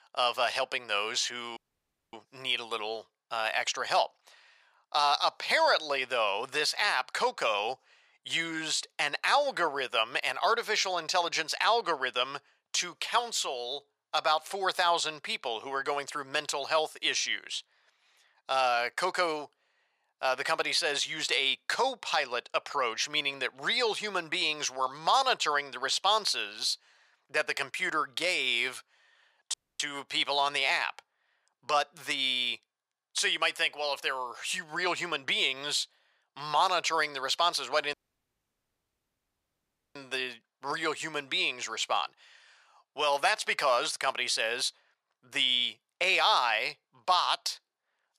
of uh, helping those who need a little uh, extra help. Uh, apparently, though, this app, coco, Used an algorithm, an artificial intelligence algorithm, to counsel about 4,000 people who were going through mental health issues. Uh, Coco, uh, the company says, used a co pilot approach, meaning that real human beings were monitoring the responses that the computer gave to people on the app. But the, so you might think, well, if there were h- real human beings, Monitoring the responses, Why did the real human beings respond? Well, that's because the company says the AI bot uh,